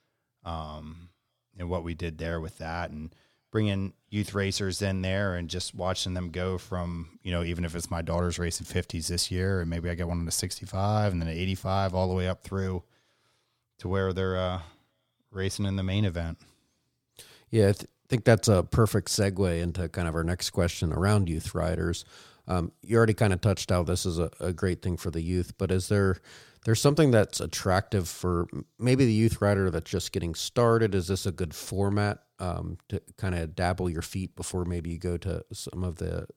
Um, And what we did there with that and bringing youth racers in there and just watching them go from, you know, even if it's my daughter's racing 50s this year and maybe I get one in the 65 and then the 85 all the way up through to where they're uh, racing in the main event. Yeah. Th- I think that's a perfect segue into kind of our next question around youth riders. Um, you already kind of touched how this is a, a great thing for the youth, but is there there's something that's attractive for maybe the youth rider that's just getting started? Is this a good format um, to kind of dabble your feet before maybe you go to some of the